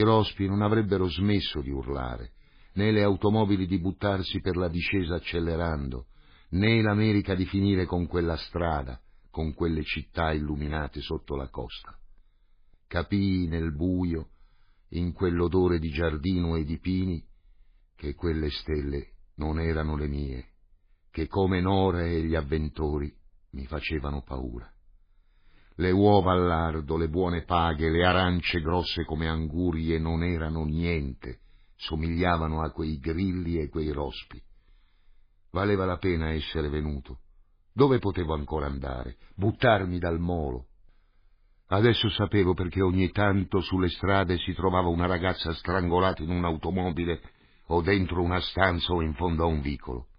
rospi non avrebbero smesso di urlare, né le automobili di buttarsi per la discesa accelerando, né l'America di finire con quella strada con quelle città illuminate sotto la costa. capii nel buio, in quell'odore di giardino e di pini, che quelle stelle non erano le mie, che come Nora e gli avventori mi facevano paura. Le uova allardo, le buone paghe, le arance grosse come angurie non erano niente, somigliavano a quei grilli e quei rospi. Valeva la pena essere venuto dove potevo ancora andare buttarmi dal molo adesso sapevo perché ogni tanto sulle strade si trovava una ragazza strangolata in un'automobile o dentro una stanza o in fondo a un vicolo